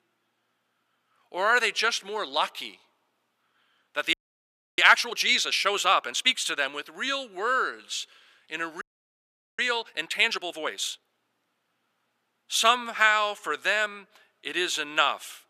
Or are they just more lucky that the actual Jesus shows up and speaks to them with real words in a real and tangible voice? Somehow for them, it is enough.